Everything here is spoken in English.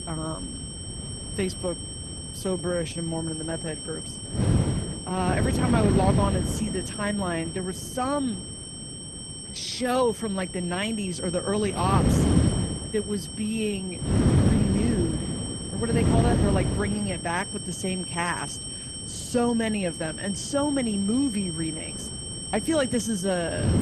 um, Facebook Soberish and Mormon and the Method groups. Uh, every time I would log on and see the timeline, there was some show from like the 90s or the early aughts that was being renewed. Or what do they call that? They're like bringing it back with the same cast. So many of them, and so many movie remakes i feel like this is a